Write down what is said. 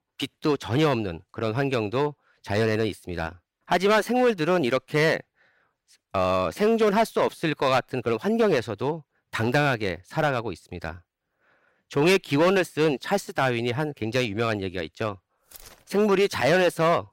빛도 전혀 없는 그런 환경도 자연에는 있습니다. 하지만 생물들은 이렇게 어, 생존할 수 없을 것 같은 그런 환경에서도 당당하게 살아가고 있습니다. 종의 기원을 쓴 찰스 다윈이 한 굉장히 유명한 얘기가 있죠. 생물이 자연에서